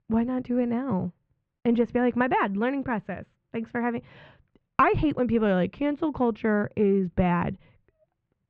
why not do it now and just be like my bad, learning process. Thanks for having I hate when people are like cancel culture is bad.